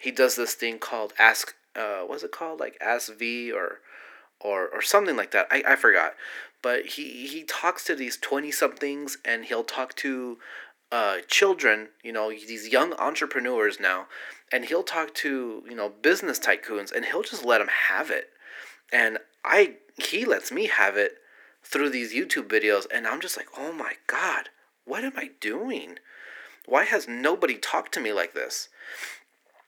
he does this thing called ask uh what's it called like ask v or or, or something like that. I, I forgot. But he, he talks to these 20 somethings and he'll talk to uh, children, you know, these young entrepreneurs now, and he'll talk to, you know, business tycoons and he'll just let them have it. And I, he lets me have it through these YouTube videos. And I'm just like, oh my God, what am I doing? Why has nobody talked to me like this?